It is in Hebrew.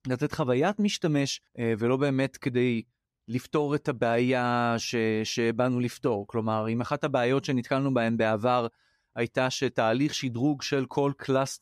לתת חוויית משתמש ולא באמת כדי. לפתור את הבעיה ש... שבאנו לפתור כלומר אם אחת הבעיות שנתקלנו בהן בעבר הייתה שתהליך שדרוג של כל